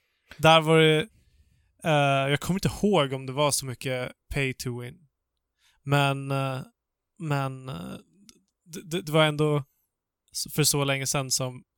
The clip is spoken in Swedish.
där var det... Uh, jag kommer inte ihåg om det var så mycket pay to win. Men, uh, men... Uh, det d- d- var ändå för så länge sedan som,